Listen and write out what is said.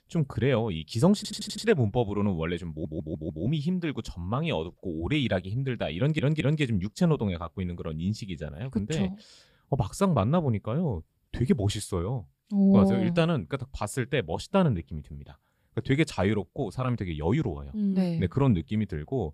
좀 그래요. 이 기성시대 문법으로는 원래 좀 몸이 힘들고 전망이 어둡고 오래 일하기 힘들다 이런 게좀 육체노동에 갖고 있는 그런 인식이잖아요. 그런데 막상 만나 보니까요, 되게 멋있어요. 그래서 일단은 딱 봤을 때 멋있다는 느낌이 듭니다. 되게 자유롭고 사람이 되게 여유로워요 네. 네 그런 느낌이 들고